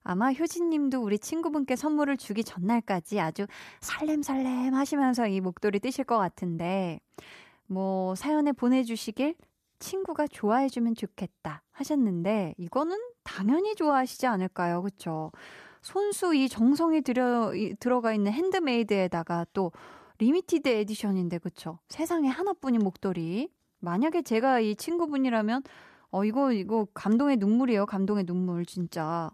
아마 효진님도 우리 친구분께 선물을 주기 전날까지 아주 살렘살렘 하시면서 이 목도리 뜨실 것 같은데 뭐 사연에 보내주시길 친구가 좋아해주면 좋겠다 하셨는데 이거는 당연히 좋아하시지 않을까요, 그렇죠? 손수, 이 정성이 들여, 들어가 있는 핸드메이드에다가 또, 리미티드 에디션인데, 그쵸? 세상에 하나뿐인 목도리. 만약에 제가 이 친구분이라면, 어, 이거, 이거, 감동의 눈물이에요. 감동의 눈물, 진짜.